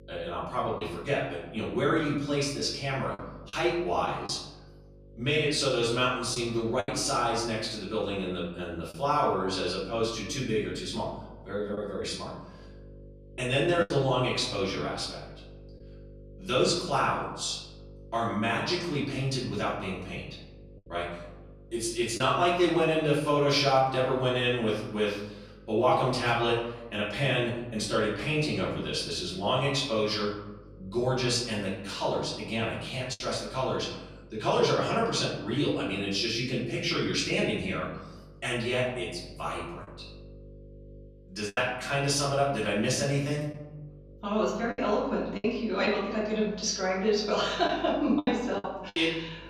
and I'll probably forget. But you know where you place this camera height wise made it so those mountains seem the right size next to the building and the and the flowers, as opposed to too big or too small. Very, very, very smart. And then there's the long exposure aspect. Those clouds are magically painted without being paint, right? It's it's not like they went into Photoshop. Deborah went in with, with a Wacom tablet and a pen and started painting over this. This is long exposure, gorgeous. And the colors, again, I can't stress the colors. The colors are 100% real. I mean, it's just you can picture you're standing here, and yet it's vibrant. Does that kind of sum it up? Did I miss anything? Oh, it was very eloquent. Thank you. I don't think I could have described it as well myself. It,